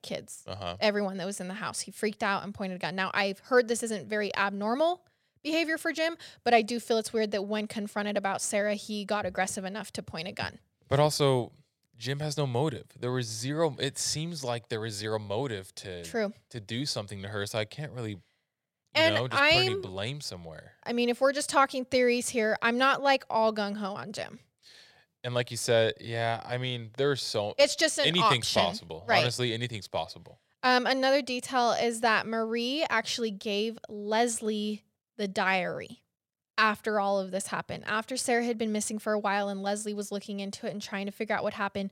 kids uh-huh. everyone that was in the house he freaked out and pointed a gun now i've heard this isn't very abnormal behavior for jim but i do feel it's weird that when confronted about sarah he got aggressive enough to point a gun but also jim has no motive there was zero it seems like there was zero motive to True. to do something to her so i can't really you and know, put any blame somewhere i mean if we're just talking theories here i'm not like all gung-ho on jim and like you said, yeah, I mean, there's so it's just an anything's auction. possible. Right. Honestly, anything's possible. Um, another detail is that Marie actually gave Leslie the diary after all of this happened. After Sarah had been missing for a while and Leslie was looking into it and trying to figure out what happened,